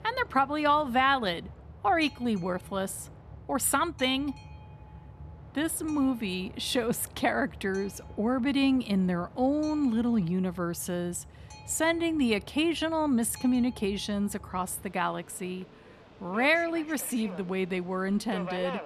And they're probably all valid or equally worthless or something. This movie shows characters orbiting in their own little universes, sending the occasional miscommunications across the galaxy, rarely received the way they were intended,